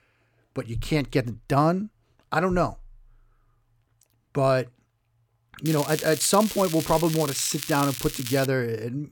but you can't get it done. I don't know, but you know, at, at some point we'll probably want to sit down and put together and